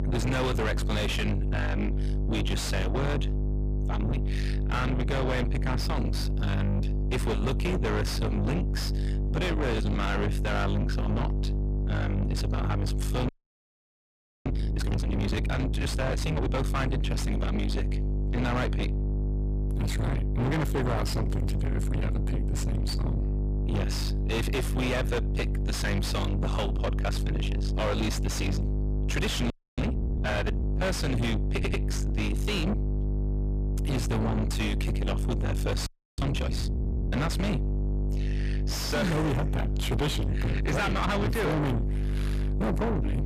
There's no other explanation. Um, we just say a word, family, and we go away and pick our songs. And if we're lucky, there are some links. But it really doesn't matter if there are links or not. Um, it's about having some fun, discovering some new music, and just uh, seeing what we both find interesting about music. Isn't that right, Pete? That's right. And we're going to figure out something to do if we ever pick the same song. Yes. If if we ever pick the same song, the whole podcast finishes, or at least the season. Traditionally, uh, the person who picks the theme is the one to kick it off with their first song choice, and that's me. So I didn't know we had that tradition. But is great. that not how we We're do forming, it? No, probably.